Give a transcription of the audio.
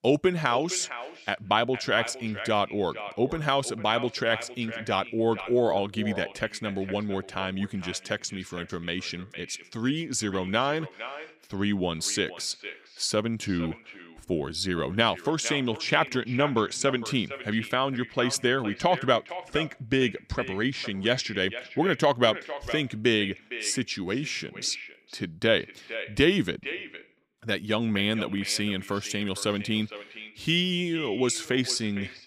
open house at BibleTracksInc.org. Open house at BibleTracksInc.org, or I'll give you that text number one more time. You can just text me for information. It's 309 316 7240. Now, 1 Samuel chapter number 17. Have you found your place there? We talked about think big preparation yesterday. We're going to talk about think big situations today. David, that young man that we see in 1 Samuel 17, he was facing